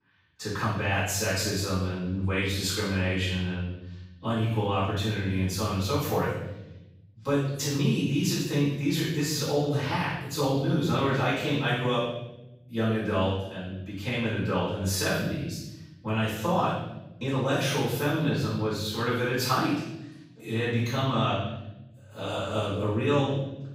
to combat sexism and wage discrimination and unequal opportunity and so on and so forth but to me these are, things, these are this is old hat it's old news in other words I, came, I grew up young adult and became an adult in the 70s when i thought intellectual feminism was sort of at its height it had become a, a, a, a real